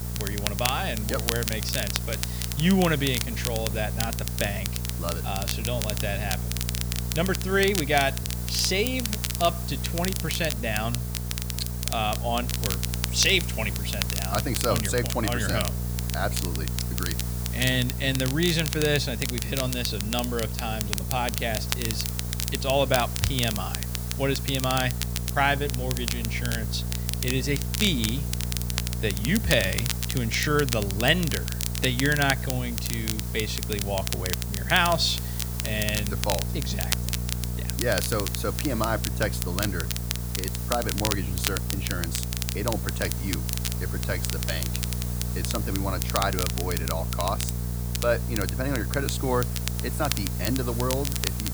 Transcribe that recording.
where you want to buy and yep. where, where it makes sense. But you want to be in control of that, not the bank. Love it. Uh, so don't let that happen. Number three, we got save up to twenty percent down, uh, on or save 20% down. I think so, on your save 20%. On your home. Absolutely, agree. And and the reason for this, and I think we've hit on this a number of times on the podcast is it's all about PMI. What is PMI? Private mortgage insurance. It is a fee that you pay to ensure the lender that you're not going to basically walk away from your house and default. Exactly. Yeah. Yeah, so so PMI protects the lender. It's private mortgage insur- insurance. It don't protect you. It protects the bank. It's something we want to try to avoid at all costs. But you know, depending on your credit score, it's not the end of the world. If you